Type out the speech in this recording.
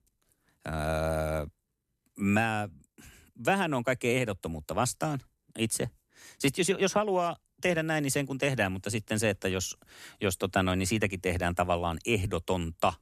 Öö, mä vähän on kaikkein ehdottomuutta vastaan itse. Sitten siis jos, jos haluaa tehdään näin, niin sen kun tehdään, mutta sitten se, että jos, jos tota noin, niin siitäkin tehdään tavallaan ehdotonta,